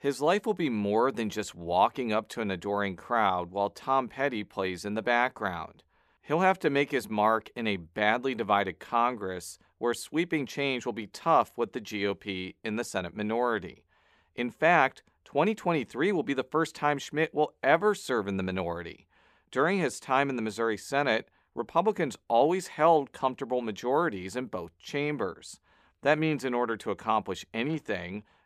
his life will be more than just walking up to an adoring crowd while Tom Petty plays in the background. He'll have to make his mark in a badly divided Congress where sweeping change will be tough with the GOP in the Senate minority. In fact, 2023 will be the first time Schmidt will ever serve in the minority. During his time in the Missouri Senate, Republicans always held comfortable majorities in both chambers. That means, in order to accomplish anything,